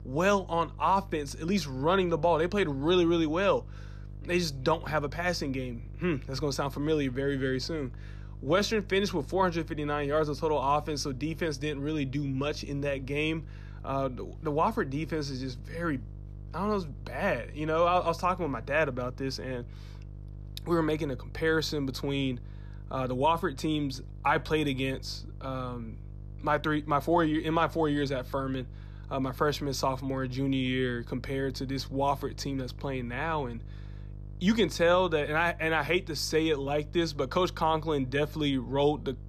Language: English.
well on offense, at least running the ball. They played really really well. They just don't have a passing game. Hmm, that's gonna sound familiar very, very soon. Western finished with 459 yards of total offense, so defense didn't really do much in that game. Uh, the, the Wofford defense is just very, I don't know, it's bad. You know, I, I was talking with my dad about this, and we were making a comparison between uh, the Wofford teams I played against um, my three, my four year in my four years at Furman, uh, my freshman, sophomore, junior year, compared to this Wofford team that's playing now, and you can tell that, and I and I hate to say it like this, but Coach Conklin definitely wrote the